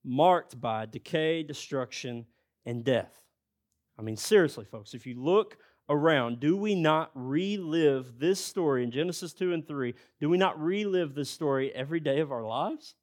Marked by decay, destruction, and death. I mean, seriously, folks, if you look around, do we not relive this story in Genesis 2 and 3? Do we not relive this story every day of our lives?